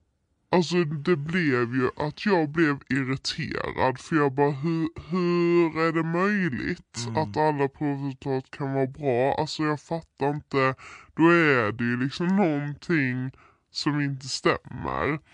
Alltså det blev ju att jag blev irriterad för jag bara hur, hur är det möjligt mm. att alla provresultat kan vara bra? Alltså jag fattar inte. Då är det ju liksom någonting som inte stämmer